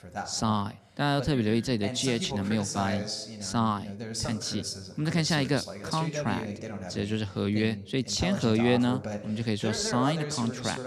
sigh，大家要特别留意这里的 g h 呢没有发音。sigh，叹气。我们再看下一个 contract，指的就是合约，所以签合约呢，我们就可以说 sign the contract，